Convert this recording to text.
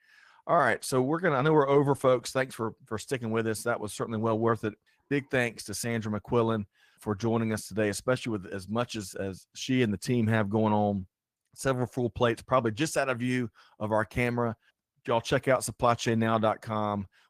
All right. So we're going to, I know we're over, folks. Thanks for for sticking with us. That was certainly well worth it. Big thanks to Sandra McQuillan for joining us today, especially with as much as as she and the team have going on. Several full plates, probably just out of view of our camera. Y'all check out supplychainnow.com.